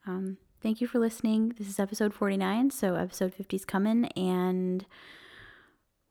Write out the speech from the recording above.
thank you for listening. This is episode 49, so episode 50 is coming and